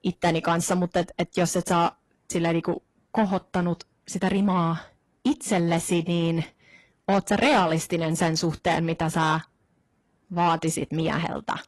itteni kanssa, mutta että et jos et saa sillä niinku kohottanut sitä rimaa itsellesi, niin oot sä realistinen sen suhteen, mitä sä vaatisit mieheltä?